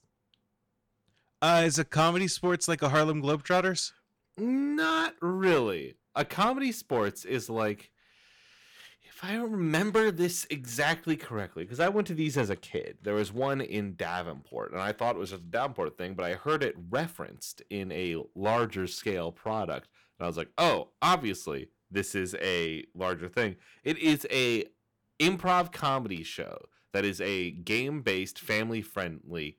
Uh, is a comedy sports like a Harlem Globetrotters? Not really. A comedy sports is like, if I remember this exactly correctly, because I went to these as a kid. There was one in Davenport, and I thought it was just a Davenport thing, but I heard it referenced in a larger scale product. And I was like, oh, obviously, this is a larger thing. It is a improv comedy show that is a game-based family-friendly